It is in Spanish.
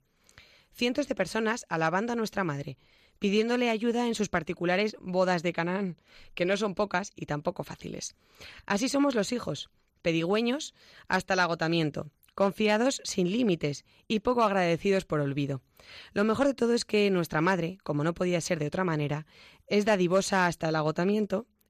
Cientos de personas alabando a nuestra madre, pidiéndole ayuda en sus particulares bodas de Canaán, que no son pocas y tampoco fáciles. Así somos los hijos, pedigüeños hasta el agotamiento confiados sin límites y poco agradecidos por olvido. Lo mejor de todo es que nuestra madre, como no podía ser de otra manera, es dadivosa hasta el agotamiento,